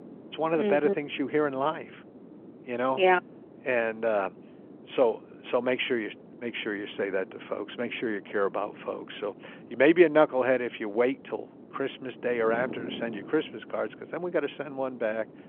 It's one of the mm-hmm. better things you hear in life, you know? Yeah. And uh so so make sure you make sure you say that to folks. Make sure you care about folks. So you may be a knucklehead if you wait till Christmas Day or after to send your Christmas cards, because then we got to send one back,